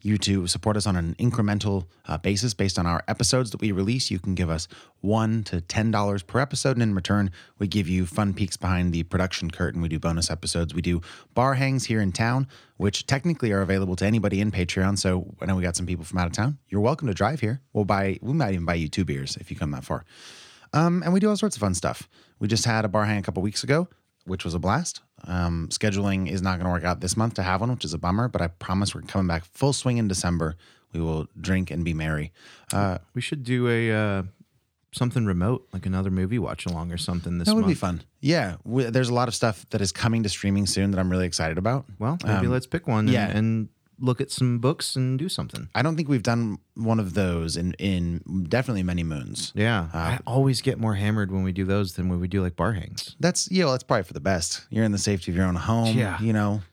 you to support us on an incremental uh, basis based on our episodes that we release you can give us $1 to $10 per episode and in return we give you fun peeks behind the production curtain we do bonus episodes we do bar hangs here in town which technically are available to anybody in patreon so i know we got some people from out of town you're welcome to drive here we'll buy we might even buy you two beers if you come that far um, and we do all sorts of fun stuff we just had a bar hang a couple weeks ago which was a blast um scheduling is not going to work out this month to have one which is a bummer but I promise we're coming back full swing in December we will drink and be merry uh we should do a uh something remote like another movie watch along or something this that would month. be fun yeah we, there's a lot of stuff that is coming to streaming soon that I'm really excited about well maybe um, let's pick one yeah and, and look at some books and do something. I don't think we've done one of those in, in definitely many moons. Yeah. Uh, I always get more hammered when we do those than when we do like bar hangs. That's, you yeah, know, well, that's probably for the best. You're in the safety of your own home. Yeah. You know,